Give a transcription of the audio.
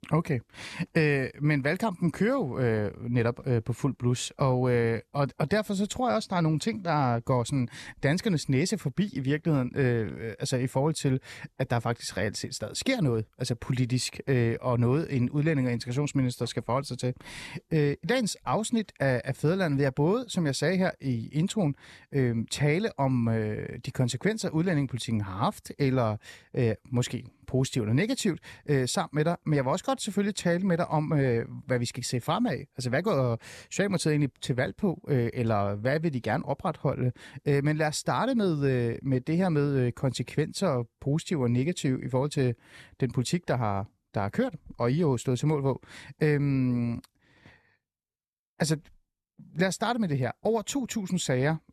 Okay. Øh, men valgkampen kører jo øh, netop øh, på fuld blus, og, øh, og, og derfor så tror jeg også, at der er nogle ting, der går sådan danskernes næse forbi i virkeligheden, øh, altså i forhold til, at der faktisk reelt set stadig sker noget altså politisk, øh, og noget en udlænding og integrationsminister skal forholde sig til. Øh, I dagens afsnit af, af fædrelandet vil jeg både, som jeg sagde her i introen, øh, tale om øh, de konsekvenser, udlændingpolitikken har haft, eller øh, måske. Positivt og negativt øh, sammen med dig. Men jeg vil også godt selvfølgelig tale med dig om, øh, hvad vi skal se fremad. af. Altså, hvad går Sofemrådet egentlig til valg på, øh, eller hvad vil de gerne opretholde. Øh, men lad os starte med, øh, med det her med konsekvenser, positive og negative i forhold til den politik, der, har der har kørt. Og I jo stået til mål på. Øh, altså. Lad os starte med det her. Over 2.000 sager